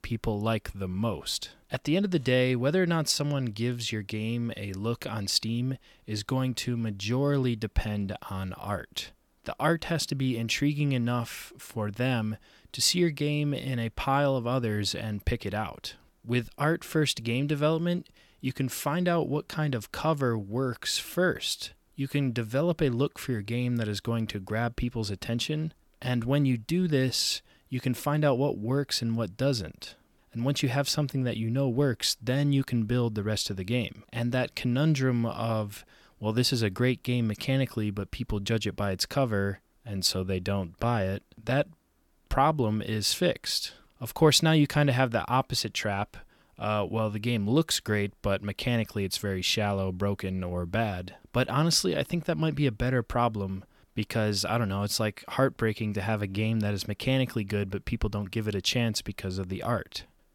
people like the most. At the end of the day, whether or not someone gives your game a look on Steam is going to majorly depend on art. The art has to be intriguing enough for them to see your game in a pile of others and pick it out. With art first game development, you can find out what kind of cover works first. You can develop a look for your game that is going to grab people's attention. And when you do this, you can find out what works and what doesn't. And once you have something that you know works, then you can build the rest of the game. And that conundrum of, well, this is a great game mechanically, but people judge it by its cover, and so they don't buy it, that problem is fixed. Of course, now you kind of have the opposite trap. Uh, well, the game looks great, but mechanically it's very shallow, broken, or bad. But honestly, I think that might be a better problem because, I don't know, it's like heartbreaking to have a game that is mechanically good, but people don't give it a chance because of the art.